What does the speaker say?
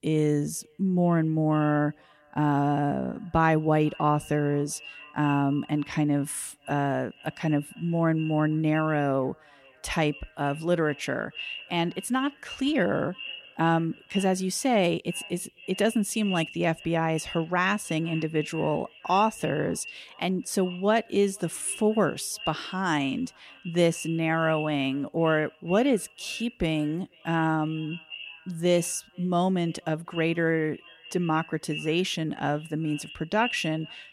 is more and more. Uh, by white authors um, and kind of uh, a kind of more and more narrow type of literature, and it's not clear because, um, as you say, it's, it's it doesn't seem like the FBI is harassing individual authors. And so, what is the force behind this narrowing, or what is keeping um, this moment of greater? democratization of the means of production